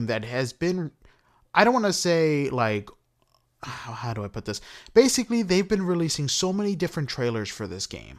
that has been, I don't want to say like, how, how do I put this? Basically, they've been releasing so many different trailers for this